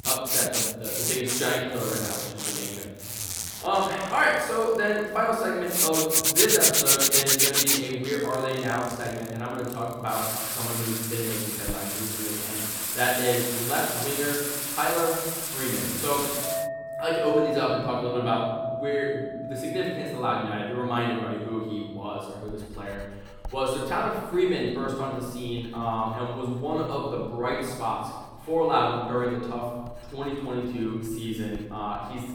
upset the, the the biggest giant killer right now which is jamaica um, all right, so then the final segment of this episode is going to be a "Where are they now?" segment, and I'm going to talk about someone who's been making headlines recently, and that is left winger Tyler Freeman. So, I like to open these up and talk a little bit about where the significance to Loud United, to remind everybody who he was or who this player was. So, Tyler Freeman burst onto the scene um, and was one of the bright spots for Loudon during the tough 2022 season. Uh,